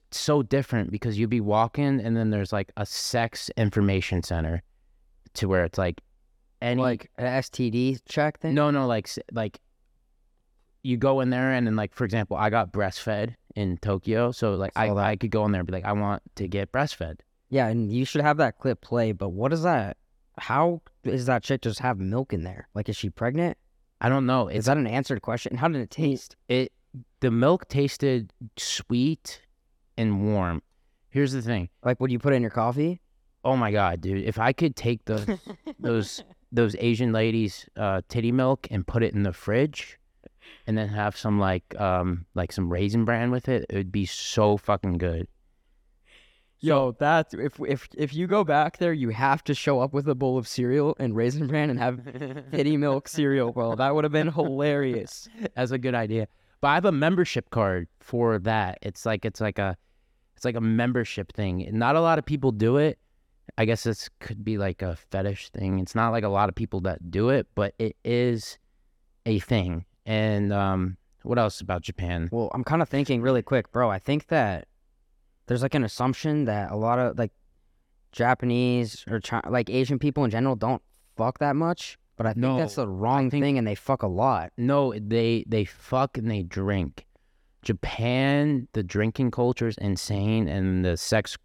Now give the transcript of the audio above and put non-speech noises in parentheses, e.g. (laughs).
so different because you'd be walking and then there's like a sex information center to where it's like any like an std check thing no no like like you go in there and then like for example i got breastfed in Tokyo, so like so I, that. I could go in there and be like I want to get breastfed. Yeah, and you should have that clip play. But what is that? How is that chick just have milk in there? Like, is she pregnant? I don't know. Is it's, that an answered question? how did it taste? It the milk tasted sweet and warm. Here's the thing. Like, would you put it in your coffee? Oh my god, dude! If I could take the (laughs) those those Asian ladies uh, titty milk and put it in the fridge. And then have some like um like some raisin Bran with it. It would be so fucking good. yo, so- that if if if you go back there, you have to show up with a bowl of cereal and raisin Bran and have hitty (laughs) milk cereal well. That would have been hilarious as (laughs) a good idea. But I have a membership card for that. It's like it's like a it's like a membership thing. Not a lot of people do it. I guess this could be like a fetish thing. It's not like a lot of people that do it, but it is a thing. And um, what else about Japan? Well, I'm kind of thinking really quick, bro. I think that there's like an assumption that a lot of like Japanese or Chi- like Asian people in general don't fuck that much, but I think no, that's the wrong think... thing, and they fuck a lot. No, they they fuck and they drink. Japan, the drinking culture is insane, and the sex